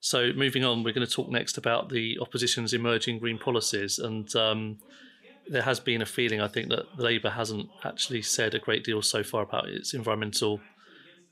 so moving on we're going to talk next about the opposition's emerging green policies and um, there has been a feeling, I think, that Labour hasn't actually said a great deal so far about its environmental